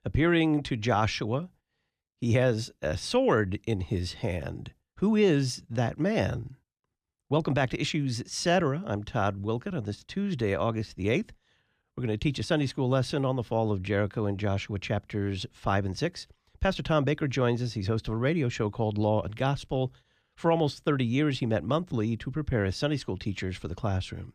appearing to Joshua. He has a sword in his hand. Who is that man? Welcome back to Issues, Etc. I'm Todd Wilkett. On this Tuesday, August the 8th, we're going to teach a Sunday school lesson on the fall of Jericho in Joshua chapters 5 and 6. Pastor Tom Baker joins us, he's host of a radio show called Law and Gospel. For almost 30 years, he met monthly to prepare his Sunday school teachers for the classroom.